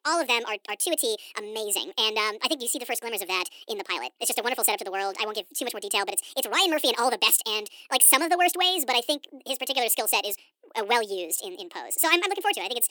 all of them are are to a T amazing. and um, I think you see the first glimmers of that in the pilot. It's just a wonderful setup to the world. I won't give too much more detail, but it's it's Ryan Murphy in all the best and like some of the worst ways, but I think his particular skill set is uh, well used in in pose. so i'm I'm looking forward to it. I think it's